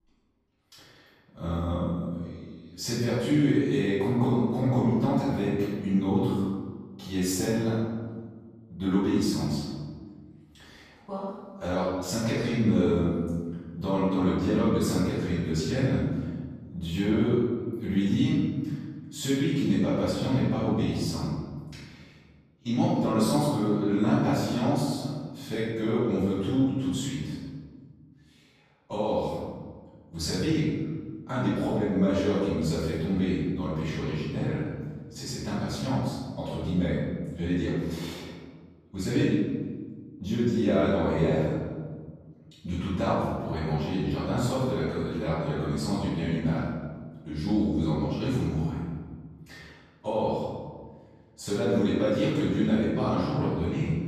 euh, cette vertu est concomitante avec une autre qui est celle de l'obéissance. Quoi? Alors, Sainte Catherine, dans, dans le dialogue de Sainte Catherine de Sienne, Dieu lui dit, Celui qui n'est pas patient n'est pas obéissant. Il monte dans le sens que l'impatience fait que qu'on veut tout tout de suite. Or, vous savez, un des problèmes majeurs qui nous a fait tomber dans le péché originel, c'est cette impatience, entre guillemets, je vais dire. Vous savez, Dieu dit à Adam et Ève, de tout arbre vous pourrez manger du jardin, sauf de, la, de l'arbre de la connaissance du bien et du mal. Le jour où vous en mangerez, vous mourrez. Or, cela ne voulait pas dire que Dieu n'allait pas un jour leur donner,